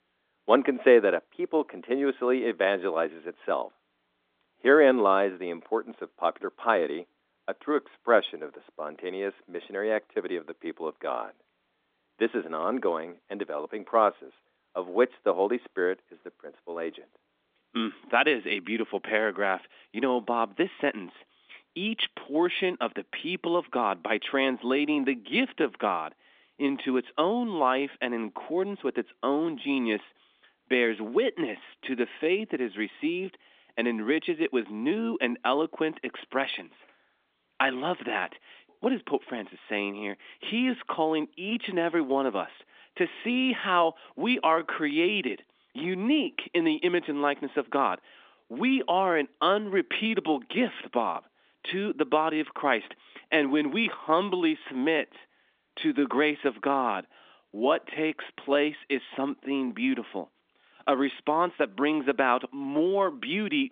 One can say that a people continuously evangelizes itself. Herein lies the importance of popular piety, a true expression of the spontaneous missionary activity of the people of God. This is an ongoing and developing process of which the Holy Spirit is the principal agent. Mm, that is a beautiful paragraph. You know, Bob, this sentence each portion of the people of God, by translating the gift of God into its own life and in accordance with its own genius, bears witness to the faith it has received and enriches it with new and eloquent expressions. I love that. What is Pope Francis saying here? He is calling each and every one of us to see how we are created, unique in the image and likeness of God. We are an unrepeatable gift, Bob, to the body of Christ. And when we humbly submit to the grace of God, what takes place is something beautiful. A response that brings about more beauty